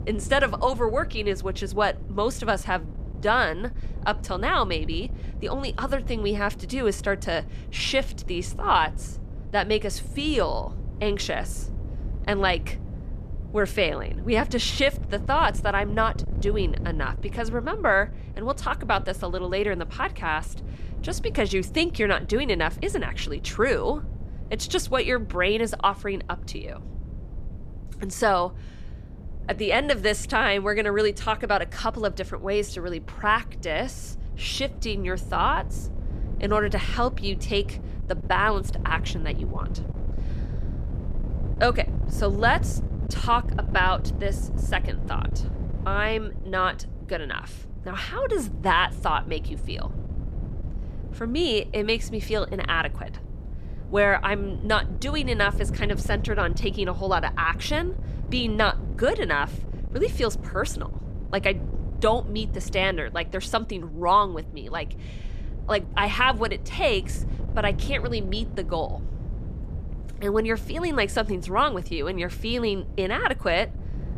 instead of overworking is, which is what most of us have. Done up till now, maybe. The only other thing we have to do is start to shift these thoughts that make us feel anxious and like we're failing. We have to shift the thoughts that I'm not doing enough. Because remember, and we'll talk about this a little later in the podcast just because you think you're not doing enough isn't actually true. It's just what your brain is offering up to you. And so at the end of this time, we're gonna really talk about a couple of different ways to really practice shifting your thoughts in order to help you take the balanced action that you want. Okay, so let's talk about this second thought I'm not good enough. Now, how does that thought make you feel? For me, it makes me feel inadequate where i'm not doing enough is kind of centered on taking a whole lot of action being not good enough really feels personal like i don't meet the standard like there's something wrong with me like like i have what it takes but i can't really meet the goal and when you're feeling like something's wrong with you and you're feeling inadequate